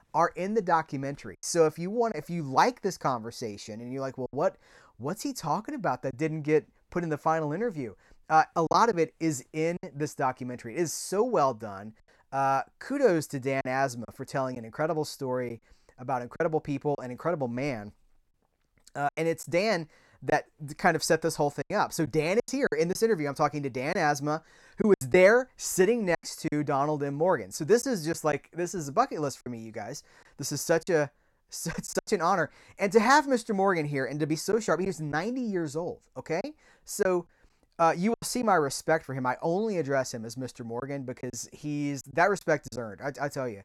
are in the documentary so if you want if you like this conversation and you're like well what what's he talking about that didn't get put in the final interview uh, a lot of it is in this documentary it is so well done uh, kudos to dan asthma for telling an incredible story about incredible people and incredible man uh, and it's dan that kind of set this whole thing up so dan is here in this interview i'm talking to dan asthma who was there sitting next to donald m. morgan so this is just like this is a bucket list for me you guys this is such a such an honor and to have mr. morgan here and to be so sharp he was 90 years old okay so uh, you will see my respect for him i only address him as mr morgan because he's that respect is earned i, I tell you